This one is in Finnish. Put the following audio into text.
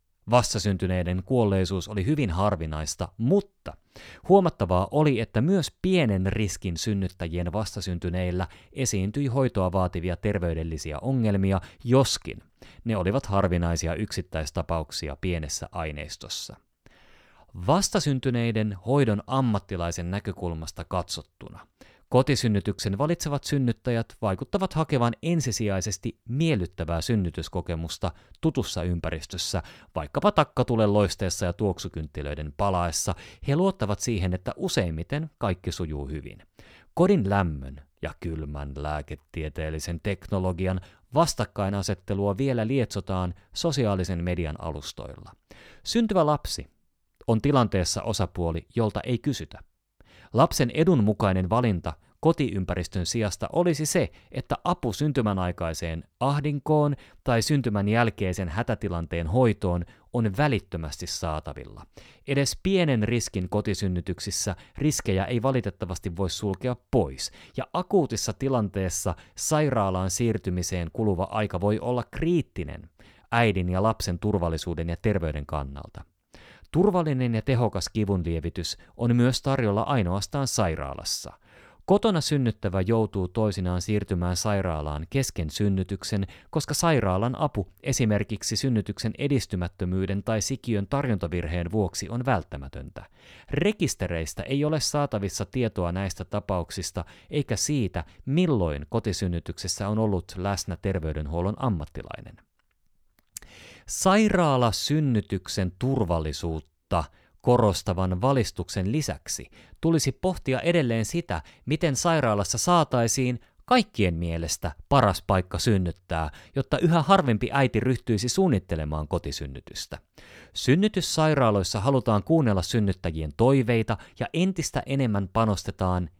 Vastasyntyneiden kuolleisuus oli hyvin harvinaista, mutta huomattavaa oli, että myös pienen riskin synnyttäjien vastasyntyneillä esiintyi hoitoa vaativia terveydellisiä ongelmia, joskin ne olivat harvinaisia yksittäistapauksia pienessä aineistossa. Vastasyntyneiden hoidon ammattilaisen näkökulmasta katsottuna. Kotisynnytyksen valitsevat synnyttäjät vaikuttavat hakevan ensisijaisesti miellyttävää synnytyskokemusta tutussa ympäristössä, vaikkapa takkatulen loisteessa ja tuoksukynttilöiden palaessa. He luottavat siihen, että useimmiten kaikki sujuu hyvin. Kodin lämmön ja kylmän lääketieteellisen teknologian vastakkainasettelua vielä lietsotaan sosiaalisen median alustoilla. Syntyvä lapsi on tilanteessa osapuoli, jolta ei kysytä. Lapsen edun mukainen valinta kotiympäristön sijasta olisi se, että apu syntymän aikaiseen ahdinkoon tai syntymän jälkeisen hätätilanteen hoitoon on välittömästi saatavilla. Edes pienen riskin kotisynnytyksissä riskejä ei valitettavasti voi sulkea pois, ja akuutissa tilanteessa sairaalaan siirtymiseen kuluva aika voi olla kriittinen äidin ja lapsen turvallisuuden ja terveyden kannalta. Turvallinen ja tehokas kivunlievitys on myös tarjolla ainoastaan sairaalassa. Kotona synnyttävä joutuu toisinaan siirtymään sairaalaan kesken synnytyksen, koska sairaalan apu esimerkiksi synnytyksen edistymättömyyden tai sikiön tarjontavirheen vuoksi on välttämätöntä. Rekistereistä ei ole saatavissa tietoa näistä tapauksista eikä siitä, milloin kotisynnytyksessä on ollut läsnä terveydenhuollon ammattilainen. Sairaalasynnytyksen turvallisuutta korostavan valistuksen lisäksi tulisi pohtia edelleen sitä, miten sairaalassa saataisiin kaikkien mielestä paras paikka synnyttää, jotta yhä harvempi äiti ryhtyisi suunnittelemaan kotisynnytystä. Synnytyssairaaloissa halutaan kuunnella synnyttäjien toiveita ja entistä enemmän panostetaan